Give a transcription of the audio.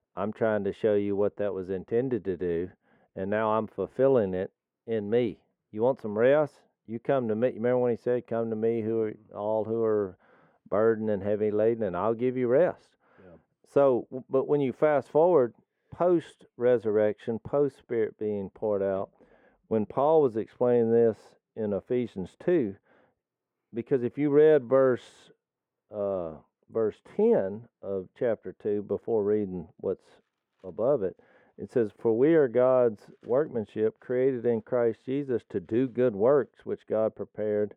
I'm trying to show you what that was intended to do and now I'm fulfilling it in me you want some rest you come to me you remember when he said come to me who are all who are burden and heavy laden and i'll give you rest yeah. so but when you fast forward post resurrection post spirit being poured out when paul was explaining this in ephesians 2 because if you read verse uh, verse 10 of chapter 2 before reading what's above it it says for we are god's workmanship created in christ jesus to do good works which god prepared